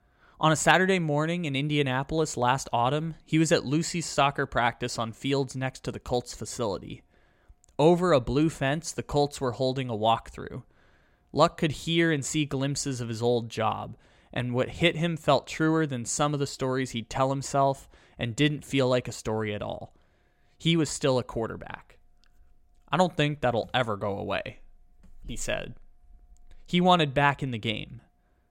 On a Saturday morning in Indianapolis last autumn, he was at Lucy's soccer practice on fields next to the Colts facility. Over a blue fence, the Colts were holding a walkthrough. Luck could hear and see glimpses of his old job, and what hit him felt truer than some of the stories he'd tell himself and didn't feel like a story at all. He was still a quarterback. I don't think that'll ever go away, he said. He wanted back in the game.